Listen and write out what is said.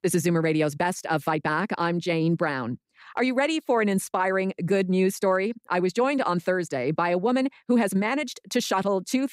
This is Zoomer Radio's best of fight back. I'm Jane Brown. Are you ready for an inspiring good news story? I was joined on Thursday by a woman who has managed to shuttle